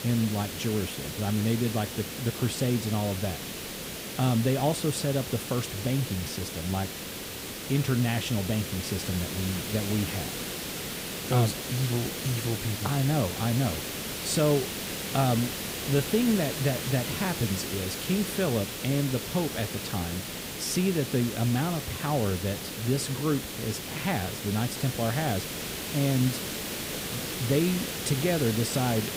in like Jerusalem. I mean, they did like the, the Crusades and all of that. Um, they also set up the first banking system, like international banking system that we that we have. Those um, evil, evil people. I know, I know. So um, the thing that that that happens is King Philip and the Pope at the time see that the amount of power that this group is has the Knights Templar has and they together decide